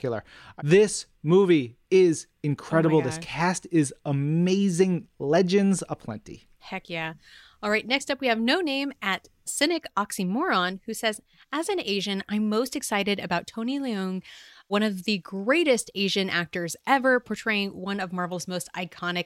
This movie is incredible. Oh this gosh. cast is amazing. Legends aplenty. Heck yeah. All right, next up, we have No Name at Cynic Oxymoron, who says As an Asian, I'm most excited about Tony Leung one of the greatest Asian actors ever, portraying one of Marvel's most